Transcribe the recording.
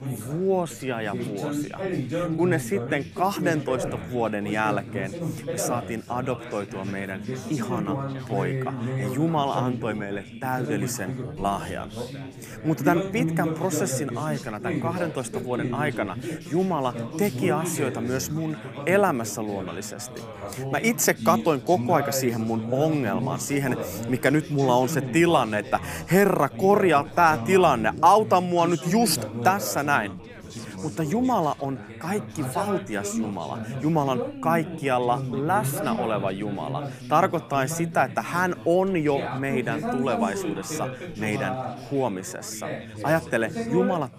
vuosia ja vuosia. Kunnes sitten 12 vuoden jälkeen me saatiin adoptoitua meidän ihana poika ja Jumala antoi meille täydellisen lahjan. Mutta tämän pitkän prosessin aikana, tämän 12 vuoden aikana, Jumala teki asioita myös mun elämässä luonnollisesti. Mä itse katoin koko aika siihen mun ongelmaan, siihen, mikä nyt mulla on se tilanne, että Herra, korjaa tämä tilanne, auta mua nyt just tässä näin. Mutta Jumala on kaikki valtias Jumala, Jumalan kaikkialla läsnä oleva Jumala, tarkoittaa sitä, että Hän on jo meidän tulevaisuudessa, meidän huomisessa. Ajattele, Jumala